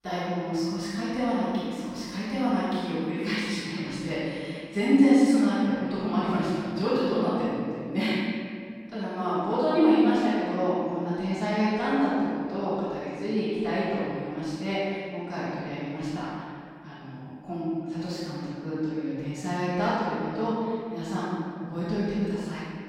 台本を少し書いては泣き、少し書いては泣きを繰り返してしまいまして、全然進まなくて本当困りました。情緒どうなってんのっていうね。ただまあ、冒頭にも言いましたけど、こんな天才がいたんだってことを語り継いでいきたいと思いまして、今回取り上げました。あの、コン、サトシ監督という天才がいたということを皆さん覚えておいてください。